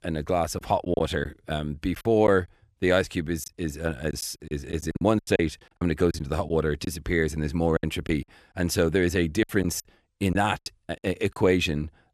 in a glass of hot water. Um, before the ice cube is is, is, is is in one state, and when it goes into the hot water, it disappears, and there's more entropy. And so there is a difference in that a- a- equation